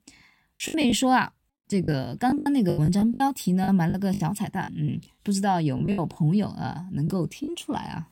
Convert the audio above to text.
。顺便一说啊，这个刚刚那个文章标题呢，埋了个小彩蛋，嗯，不知道有没有朋友啊能够听出来啊？